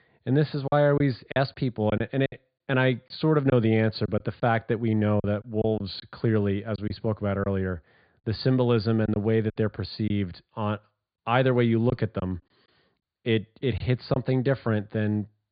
and this is why i always ask people and, it, and, it, and i sort of know the answer but the fact that we know that wolves clearly as we spoke about earlier the symbolism and the way that they're perceived on either way you look at them it, it hits something different than